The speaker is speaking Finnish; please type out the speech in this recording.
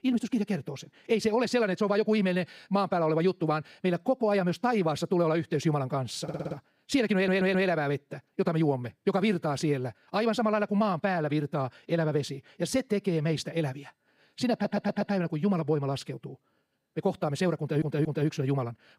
Ilmestyskirja kertoo sen. Ei se ole sellainen, että se on vain joku ihmeellinen maan päällä oleva juttu, vaan meillä koko ajan myös taivaassa tulee olla yhteys Jumalan kanssa. Sielläkin on elävää vettä, jota me juomme, joka virtaa siellä. Aivan samalla lailla kuin maan päällä virtaa elävä vesi. Ja se tekee meistä eläviä. Sinä päivänä, kun Jumala voima laskeutuu, me kohtaamme seurakunta ja yksilön Jumalan.